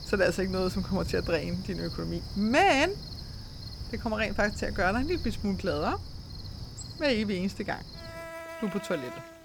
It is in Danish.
så er det altså ikke noget, som kommer til at dræne din økonomi. Men det kommer rent faktisk til at gøre dig en lille smule gladere hver evig eneste gang du er på toilettet.